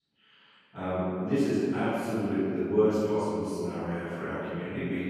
Um, this is absolutely the worst possible scenario for our community. We,